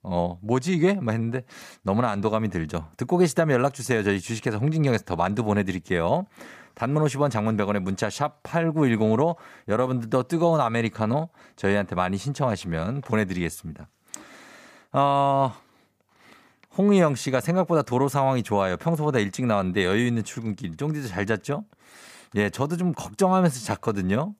어, 뭐지 이게? 막 했는데 너무나 안도감이 들죠. 듣고 계시다면 연락 주세요. 저희 주식회사 홍진경에서 더 만두 보내드릴게요. 단문 50원 장문 100원에 문자 샵 8910으로 여러분들도 뜨거운 아메리카노 저희한테 많이 신청하시면 보내드리겠습니다. 어, 홍희영 씨가 생각보다 도로 상황이 좋아요. 평소보다 일찍 나왔는데 여유 있는 출근길. 쫑 뒤도 잘 잤죠? 예, 저도 좀 걱정하면서 잤거든요.